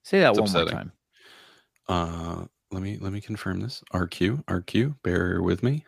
Say that That's one upsetting. more time. Uh let me let me confirm this. RQ RQ bear with me.